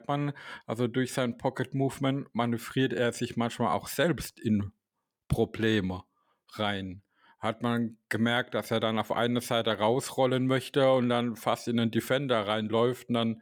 man. Also durch sein Pocket-Movement manövriert er sich manchmal auch selbst in Probleme rein. Hat man gemerkt, dass er dann auf eine Seite rausrollen möchte und dann fast in den Defender reinläuft, und dann